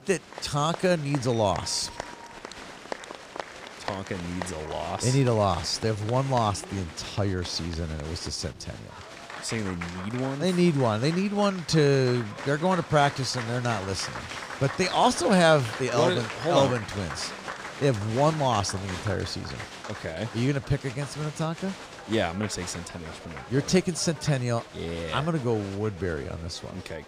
that Tonka needs a loss. Tonka needs a loss. They need a loss. They have one loss the entire season, and it was to Centennial. You saying they need one? They need one. They need one to. They're going to practice, and they're not listening. But they also have the Elvin Twins. They have one loss in the entire season. Okay. Are you going to pick against Minnetonka? Yeah, I'm going to take Centennial Spring Lake. Park. You're taking Centennial. Yeah. I'm going to go Woodbury on this one. Okay.